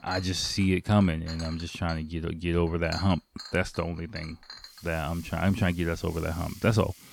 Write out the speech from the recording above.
I just see it coming, and I am just trying to get get over that hump. That's the only thing. That I'm trying, I'm trying to get us over that hump. That's all,